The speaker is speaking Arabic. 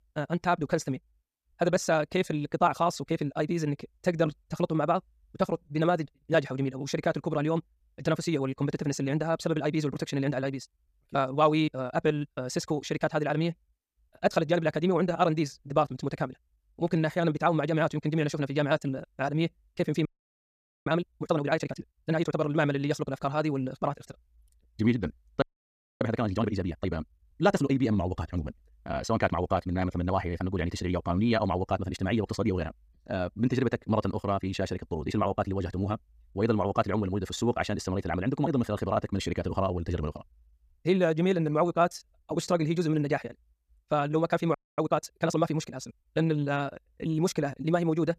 انتابد uh, هذا بس كيف القطاع خاص وكيف الاي بيز انك تقدر تخلطهم مع بعض وتخرج بنماذج ناجحه وجميله والشركات الكبرى اليوم التنافسيه والكومبتتفنس اللي عندها بسبب الاي بيز والبروتكشن اللي عندها على الاي بيز okay. uh, واوي ابل uh, سيسكو uh, الشركات هذه العالميه ادخل الجانب الاكاديمي وعندها ار ان ديز ديبارتمنت متكامله ممكن احيانا بتعاون مع جامعات ويمكن جميعنا شفنا في الجامعات العالميه كيف في معامل محتضنه وبرعايه شركات لانها هي تعتبر المعمل اللي يخلق الافكار هذه والقرارات الاختراق جميل جدا. طيب احنا ذكرنا الجوانب الايجابيه، طيب لا تخلو اي بيئه من معوقات عموما. آه، سواء كانت معوقات من مثلا من نواحي خلينا يعني نقول يعني تشريعيه وقانونيه او معوقات مثلا اجتماعيه واقتصاديه وغيرها. آه، من تجربتك مره اخرى في انشاء شركه طرود، ايش المعوقات اللي واجهتموها؟ وايضا المعوقات العمله الموجوده في السوق عشان استمرارية العمل عندكم وايضا من خلال خبراتك من الشركات الاخرى او الاخرى. هي الجميل ان المعوقات او الاسترغل هي جزء من النجاح يعني. فلو ما كان في معوقات كان اصلا ما في مشكله اصلا لان المشكله اللي ما هي موجوده